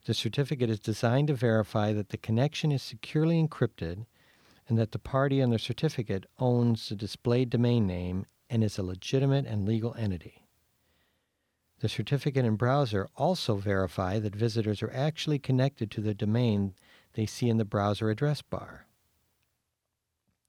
the certificate is designed to verify that the connection is securely encrypted and that the party on the certificate owns the displayed domain name and is a legitimate and legal entity. The certificate and browser also verify that visitors are actually connected to the domain. They see in the browser address bar.